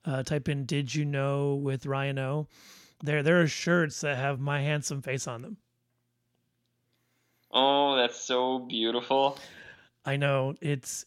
uh type in Did You Know with Ryan O. There there are shirts that have my handsome face on them. Oh, that's so beautiful. I know. It's